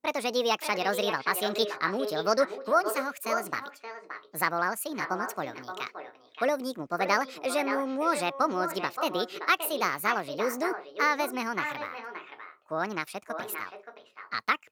Pretože diviak všade rozrýval pasienky a mútil vodu, kôň sa ho chcel zbaviť. Zavolal si na pomoc polovníka. Polovník mu povedal, že mu môže pomôcť iba vtedy, ak si dá založiť úzdu a vezme ho na chrbát. Kôň na všetko pristal. A tak